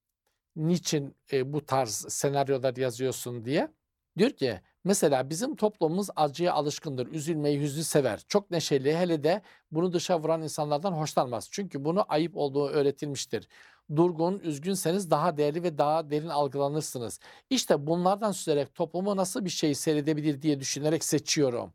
Niçin e, bu tarz senaryolar yazıyorsun diye. Diyor ki... Mesela bizim toplumumuz acıya alışkındır, üzülmeyi, hüznü sever. Çok neşeli hele de bunu dışa vuran insanlardan hoşlanmaz. Çünkü bunu ayıp olduğu öğretilmiştir. Durgun, üzgünseniz daha değerli ve daha derin algılanırsınız. İşte bunlardan süzerek toplumu nasıl bir şey seyredebilir diye düşünerek seçiyorum.